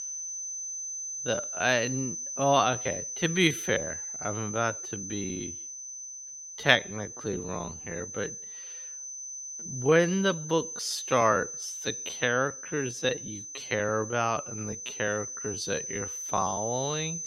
the and oh okay, to be fair, I'm about to be technically wrong here, but when the book starts the characters that you care about and the characters that you're following